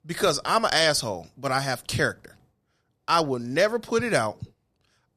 because I'm an asshole, but I have character. I will never put it out.